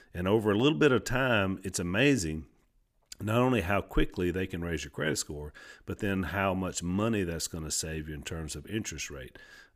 and over a little bit of time it's amazing not only how quickly they can raise your credit score but then how much money that's going to save you in terms of interest rate uh,